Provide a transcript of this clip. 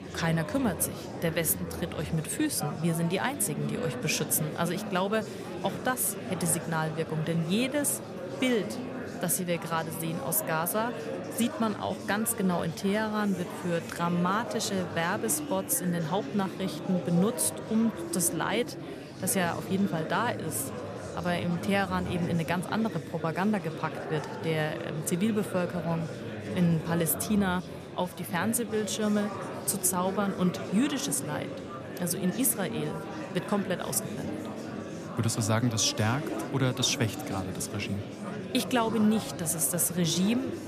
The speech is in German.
keiner kümmert sich. Der Westen tritt euch mit Füßen. Wir sind die einzigen, die euch beschützen. Also ich glaube, auch das hätte Signalwirkung, denn jedes Bild, das sie wir gerade sehen aus Gaza, sieht man auch ganz genau in Teheran wird für dramatische Werbespots in den Hauptnachrichten benutzt, um das Leid, das ja auf jeden Fall da ist, aber im Teheran eben in eine ganz andere Propaganda gepackt wird, der Zivilbevölkerung in Palästina auf die Fernsehbildschirme zu zaubern und jüdisches Leid, also in Israel, wird komplett ausgeblendet. Würdest du sagen, das stärkt oder das schwächt gerade das Regime? Ich glaube nicht, dass es das Regime